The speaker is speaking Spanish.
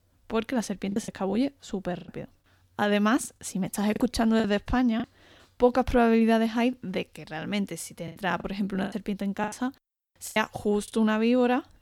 Porque la serpiente se escabulle súper rápido. Además, si me estás escuchando desde España pocas probabilidades hay de que realmente si te entra, por ejemplo, una serpiente en casa sea justo una víbora.